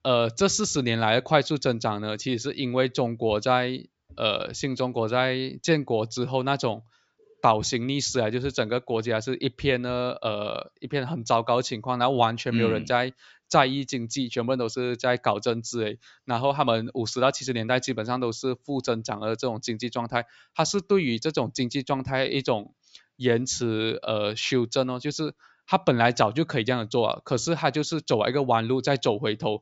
呃，这四十年来的快速增长呢，其实是因为中国在呃新中国在建国之后那种倒行逆施啊，就是整个国家是一片呢呃一片很糟糕的情况，然后完全没有人在在意经济，嗯、全部都是在搞政治诶，然后他们五十到七十年代基本上都是负增长的这种经济状态，它是对于这种经济状态一种。延迟呃修正哦，就是他本来早就可以这样做啊，可是他就是走一个弯路，再走回头